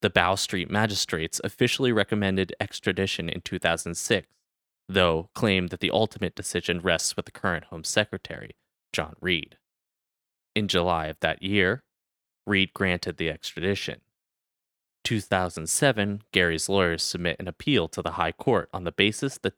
The Bow Street magistrates officially recommended extradition in two thousand six, though claimed that the ultimate decision rests with the current Home Secretary, John Reed In July of that year Reed granted the extradition 2007 Gary's lawyers submit an appeal to the high court on the basis that